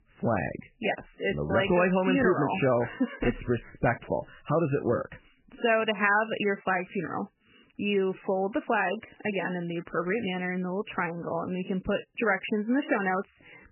flag. Yes, it's On the like Repcoilite a Home funeral. Home Improvement Show. it's respectful. How does it work? So to have your flag funeral. You fold the flag again in the appropriate manner in the little triangle, and we can put directions in the show notes.